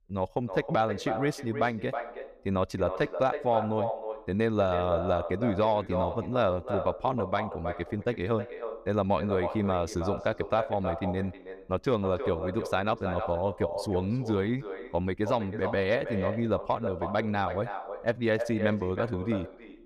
nó không take balance sheet risk như bank ấy thì nó chỉ là tech platform thôi. Thế nên là là cái rủi ro thì nó vẫn là thuộc vào partner bank của mấy cái fintech ấy hơn. Nên là mọi người khi mà sử dụng các cái platform ấy thì nên nó thường là kiểu ví dụ sign up thì nó có kiểu xuống dưới có mấy cái dòng bé bé thì nó ghi là partner với bank nào ấy FDIC member các thứ thì